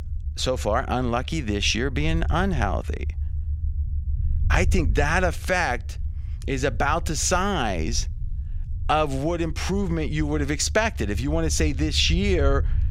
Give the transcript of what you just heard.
so far unlucky this year being unhealthy. I think that effect is about the size of what improvement you would have expected. If you want to say this year